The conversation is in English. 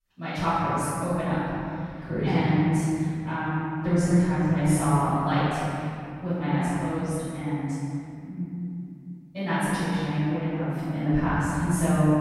my chakras open up Crazy. and um there was different times when I saw light with my eyes closed and in that situation, I wouldn't have in the past. And so